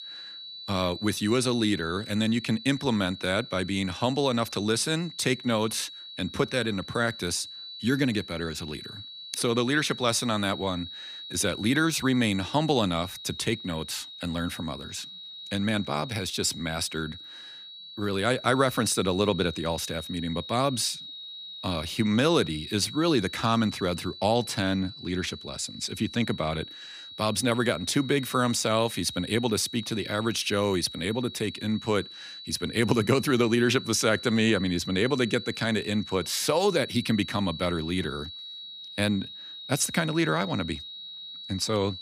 uh, with you as a leader, and then you can implement that by being humble enough to listen, take notes, and put that into practice, you're going to get better as a leader. So, the leadership lesson on that one is that leaders remain humble enough to take notes and learn from others. And man, Bob has just mastered, really. I I referenced it a little bit at the all staff meeting, but Bob's uh, humility is really the common thread through all 10 leadership lessons. If you think about it, Bob's never gotten too big for himself. He's been able to speak to the average Joe, he's been able to take input, he's been able to go through the leadership vasectomy. I mean, he's been able to get the kind of input so that he can become a better leader. And that's the kind of leader I want to be. And so.